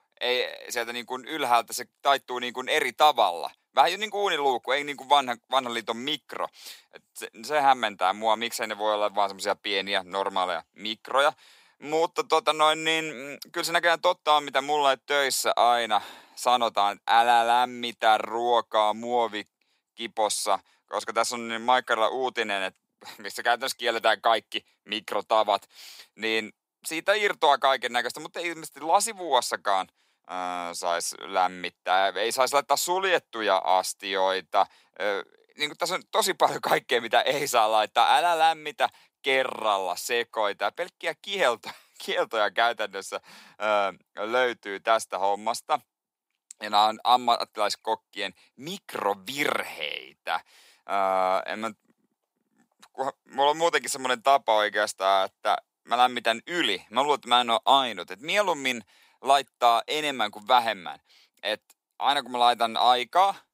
ei, sieltä niin kuin ylhäältä se taittuu niin kuin eri tavalla. Vähän jo niin kuin uuniluukku, ei niin kuin vanhan, vanhan liiton mikro. Et se, se, hämmentää mua, miksei ne voi olla vaan semmoisia pieniä, normaaleja mikroja. Mutta tota noin, niin, kyllä se näkee totta on, mitä mulla ei töissä aina sanotaan, että älä lämmitä ruokaa muovikipossa, koska tässä on niin maikkarilla uutinen, että missä käytännössä kielletään kaikki mikrotavat, niin siitä irtoa kaiken näköistä, mutta ei ilmeisesti lasivuossakaan äh, saisi lämmittää. Ei saisi laittaa suljettuja astioita. Äh, niin tässä on tosi paljon kaikkea, mitä ei saa laittaa. Älä lämmitä kerralla sekoita. Pelkkiä kielto, kieltoja käytännössä äh, löytyy tästä hommasta. Ja nämä on ammattilaiskokkien mikrovirheitä. Äh, en mä, mulla on muutenkin semmoinen tapa oikeastaan, että Mä lämmitän yli. Mä luulen, että mä en ole ainut. Että mieluummin laittaa enemmän kuin vähemmän. Et aina kun mä laitan aikaa,